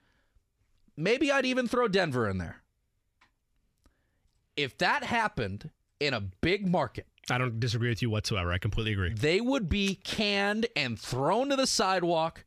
maybe I'd even throw Denver in there. If that happened in a big market, I don't disagree with you whatsoever. I completely agree. They would be canned and thrown to the sidewalk